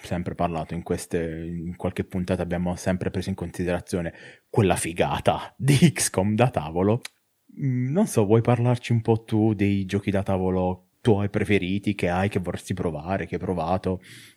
sempre parlato in queste. in qualche puntata abbiamo sempre preso in considerazione quella figata di XCOM da tavolo, mh, non so, vuoi parlarci un po' tu dei giochi da tavolo tuoi preferiti, che hai, che vorresti provare, che hai provato?